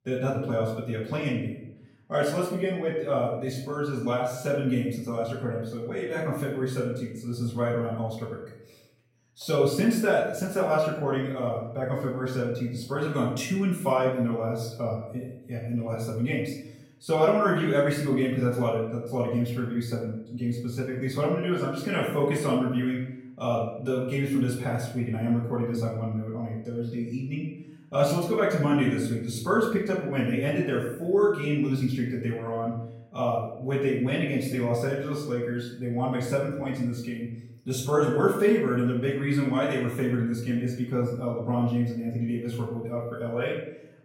They're not the playoffs, but the uh, play in game. All right, so let's begin with uh, the Spurs' last seven games since the last recording episode, way back on February seventeenth. So this is right around All Star break. So since that since that last recording uh, back on February seventeenth, the Spurs have gone two and five in their last uh, yeah in the last seven games. So I don't want to review every single game because that's a lot of that's a lot of games to review seven games specifically. So what I'm going to do is I'm just going to focus on reviewing uh, the games from this past week. And I am recording this. I want to note on a Thursday evening. Uh, so let's go back to Monday this week. The Spurs picked up a win. They ended their four-game losing streak that they were on uh, with a win against the Los Angeles Lakers. They won by seven points in this game. The Spurs were favored, and the big reason why they were favored in this game is because uh, LeBron James and Anthony Davis were both out for LA.